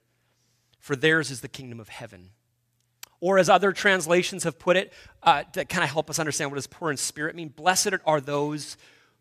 for theirs is the kingdom of heaven. Or as other translations have put it, uh, can I help us understand what does poor in spirit mean, Blessed are those